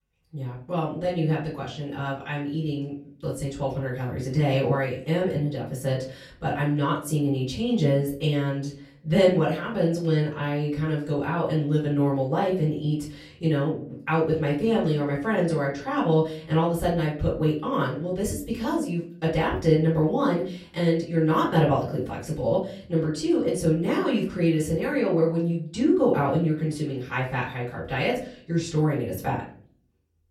Yeah. Well, then you have the question of I'm eating, let's say, 1,200 calories a day, or I am in a deficit, but I'm not seeing any changes. And then what happens when I kind of go out and live a normal life and eat, you know, out with my family or my friends or I travel and all of a sudden I've put weight on? Well, this is because you've adapted, number one, and you're not metabolically flexible, number two. And so now you've created a scenario where when you do go out and you're consuming high fat, high carb diets, you're storing it as fat.